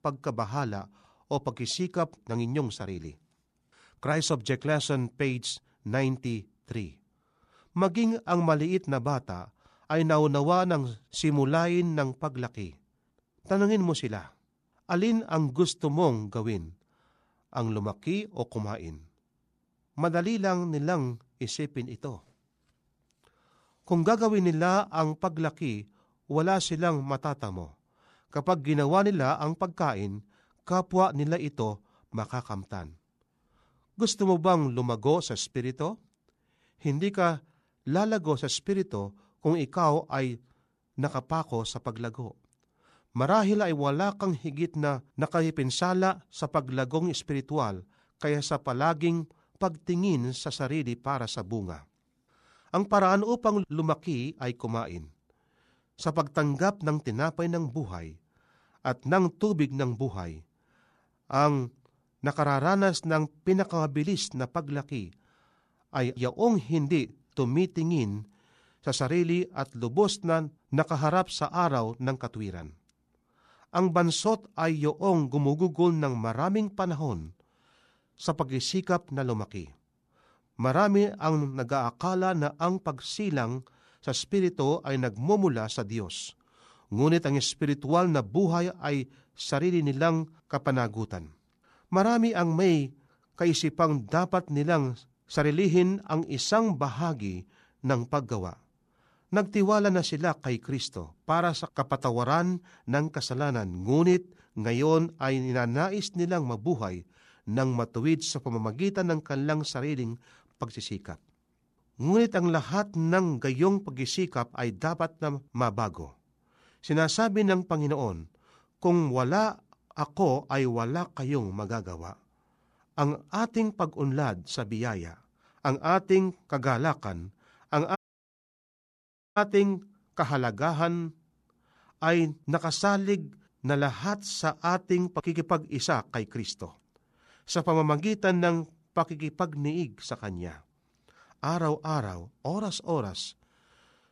pagkabahala o pagkisikap ng inyong sarili. Christ Object Lesson, page 93 Maging ang maliit na bata ay naunawa ng simulain ng paglaki. Tanungin mo sila, alin ang gusto mong gawin, ang lumaki o kumain. Madali lang nilang isipin ito. Kung gagawin nila ang paglaki, wala silang matatamo. Kapag ginawa nila ang pagkain, kapwa nila ito makakamtan. Gusto mo bang lumago sa spirito? Hindi ka lalago sa spirito kung ikaw ay nakapako sa paglago marahil ay wala kang higit na nakahipinsala sa paglagong espiritual kaya sa palaging pagtingin sa sarili para sa bunga. Ang paraan upang lumaki ay kumain. Sa pagtanggap ng tinapay ng buhay at ng tubig ng buhay, ang nakararanas ng pinakabilis na paglaki ay yaong hindi tumitingin sa sarili at lubos na nakaharap sa araw ng katwiran ang bansot ay yoong gumugugol ng maraming panahon sa pagisikap na lumaki. Marami ang nagaakala na ang pagsilang sa spirito ay nagmumula sa Diyos. Ngunit ang espiritual na buhay ay sarili nilang kapanagutan. Marami ang may kaisipang dapat nilang sarilihin ang isang bahagi ng paggawa. Nagtiwala na sila kay Kristo para sa kapatawaran ng kasalanan, ngunit ngayon ay inanais nilang mabuhay ng matuwid sa pamamagitan ng kanlang sariling pagsisikap. Ngunit ang lahat ng gayong pagsisikap ay dapat na mabago. Sinasabi ng Panginoon, kung wala ako ay wala kayong magagawa. Ang ating pag-unlad sa biyaya, ang ating kagalakan, ang ating kahalagahan ay nakasalig na lahat sa ating pakikipag-isa kay Kristo sa pamamagitan ng pakikipag sa Kanya. Araw-araw, oras-oras,